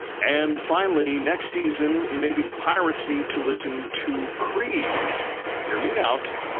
And finally, next season, maybe the Pirates need to listen to Creed. Hear me out.